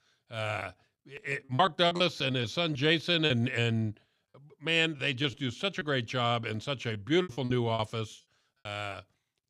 Uh, it, Mark Douglas and his son Jason, and, and man, they just do such a great job in such a beautiful new office. Uh,